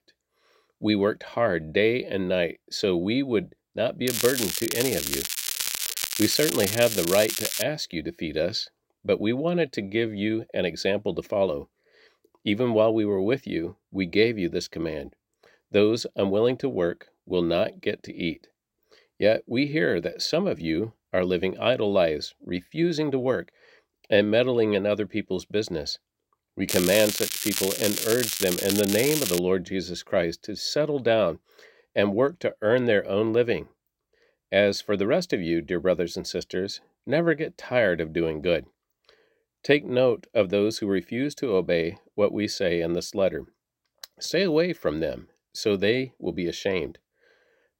We worked hard day and night so we would not be a burden to any of you. We certainly had the right to ask you to feed us, but we wanted to give you an example to follow. Even while we were with you, we gave you this command those unwilling to work will not get to eat. Yet we hear that some of you are living idle lives, refusing to work, and meddling in other people's business. We command such people and urge them in the name of the Lord Jesus Christ to settle down and work to earn their own living. As for the rest of you, dear brothers and sisters, never get tired of doing good. Take note of those who refuse to obey what we say in this letter. Stay away from them, so they will be ashamed.